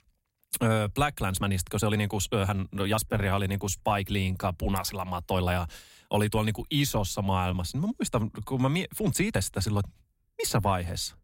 Black Landsmanista, kun se oli niinku, hän, Jasperi oli niinku Spike Linkaa, punaisilla matoilla ja oli tuolla niinku isossa maailmassa. Mä muistan, kun mä funtsin itse sitä silloin, että missä vaiheessa?